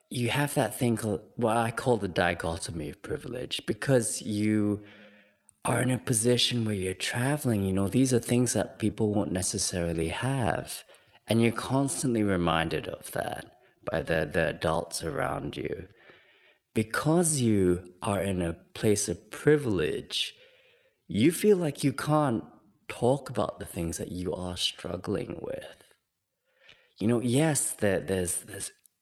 you have that thing, called, what I call the dichotomy of privilege, because you. Are in a position where you're traveling, you know, these are things that people won't necessarily have. And you're constantly reminded of that by the, the adults around you. Because you are in a place of privilege, you feel like you can't talk about the things that you are struggling with. You know, yes, there, there's, there's